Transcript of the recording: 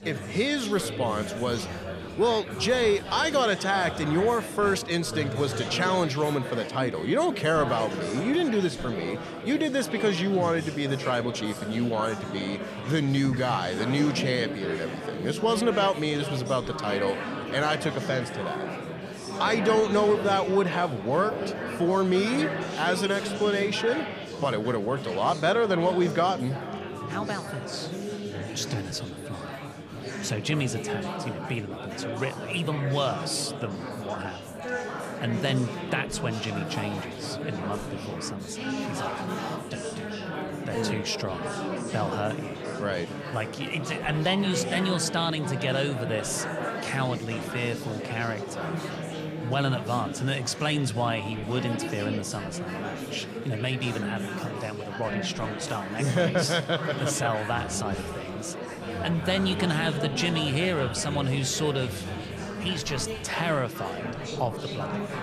If his response was, well, Jay, I got attacked, and your first instinct was to challenge Roman for the title. You don't care about me. You didn't do this for me. You did this because you wanted to be the tribal chief and you wanted to be the new guy, the new champion, and everything. This wasn't about me. This was about the title, and I took offense to that. I don't know if that would have worked for me as an explanation, but it would have worked a lot better than what we've gotten. How about this? Just doing this on the fly. So Jimmy's attacked, you know, beaten up, and it's even worse than what happened. And then that's when Jimmy changes in the month before SummerSlam. He's like, "Don't do it. They're mm. too strong. They'll hurt you." Right. Like, and then you, then you're starting to get over this cowardly, fearful character. Well in advance, and it explains why he would interfere in the Summerslam match. You know, maybe even have him come down with a Roddy Strong style neck brace to sell that side of things, and then you can have the Jimmy here of someone who's sort of—he's just terrified of the Bloodline,